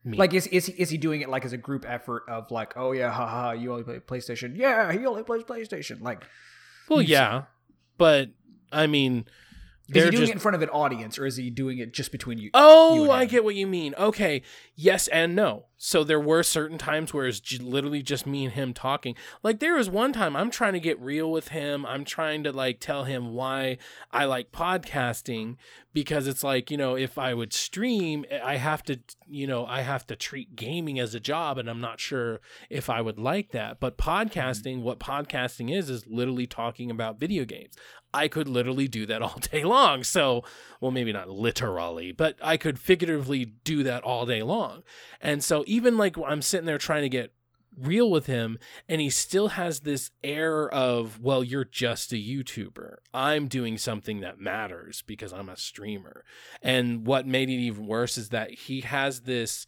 me. like is, is he is he doing it like as a group effort of like oh yeah haha you only play playstation yeah he only plays playstation like well yeah see? but i mean they're is he doing just, it in front of an audience or is he doing it just between you? Oh, you and him? I get what you mean. Okay. Yes and no. So there were certain times where it's literally just me and him talking. Like there was one time I'm trying to get real with him. I'm trying to like tell him why I like podcasting because it's like, you know, if I would stream, I have to, you know, I have to treat gaming as a job. And I'm not sure if I would like that. But podcasting, what podcasting is, is literally talking about video games. I could literally do that all day long. So, well, maybe not literally, but I could figuratively do that all day long. And so even like I'm sitting there trying to get real with him and he still has this air of, well, you're just a YouTuber. I'm doing something that matters because I'm a streamer. And what made it even worse is that he has this